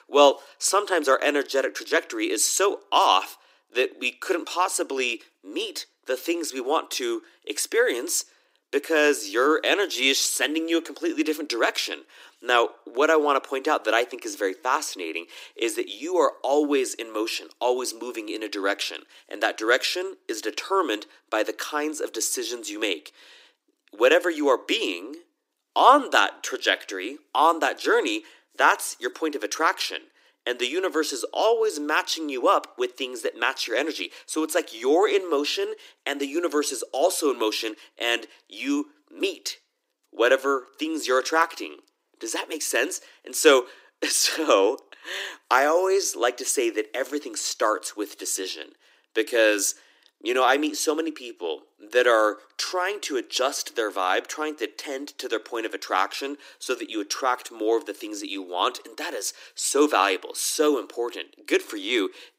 Well, sometimes our energetic trajectory is so off that we couldn't possibly meet the things we want to experience. Because your energy is sending you a completely different direction. Now, what I wanna point out that I think is very fascinating is that you are always in motion, always moving in a direction. And that direction is determined by the kinds of decisions you make. Whatever you are being on that trajectory, on that journey, that's your point of attraction and the universe is always matching you up with things that match your energy so it's like you're in motion and the universe is also in motion and you meet whatever things you're attracting does that make sense and so so i always like to say that everything starts with decision because you know, I meet so many people that are trying to adjust their vibe, trying to tend to their point of attraction so that you attract more of the things that you want. And that is so valuable, so important. Good for you